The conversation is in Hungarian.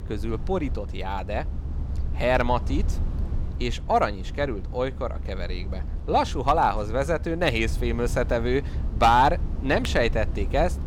közül porított jáde, hermatit, és arany is került olykor a keverékbe. Lassú halához vezető, nehéz fémösszetevő, bár nem sejtették ezt,